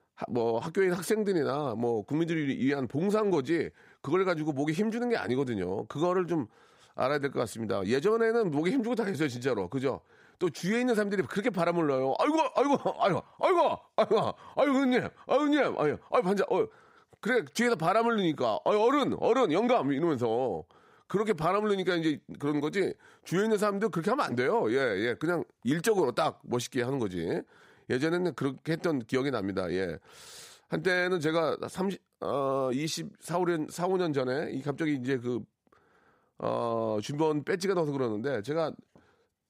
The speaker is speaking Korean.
학교인 학생들이나 뭐 국민들을 위한 봉사한 거지. 그걸 가지고 목에 힘 주는 게 아니거든요. 그거를 좀 알아야 될것 같습니다. 예전에는 목에 힘 주고 다녔어요 진짜로, 그죠? 또 주위에 있는 사람들이 그렇게 바람을 넣어요. 아이고 아이고 아이고 아이고 아이고. 아이고 님. 아유 님. 아니, 아이 반자. 어. 그래 뒤에서 바람을 넣으니까. 아이 어른, 어른 영감! 이러면서. 그렇게 바람을 넣으니까 이제 그런 거지. 주위에 있는 사람도 그렇게 하면 안 돼요. 예. 예. 그냥 일적으로 딱 멋있게 하는 거지. 예전에는 그렇게 했던 기억이 납니다. 예. 한때는 제가 30어2 4오년사5년 전에 갑자기 이제 그 어, 주변 배지가 나와서 그러는데 제가